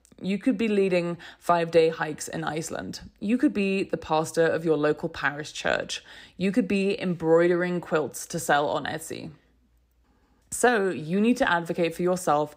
You could be leading five day hikes in Iceland. You could be the pastor of your local parish church. You could be embroidering quilts to sell on Etsy. So, you need to advocate for yourself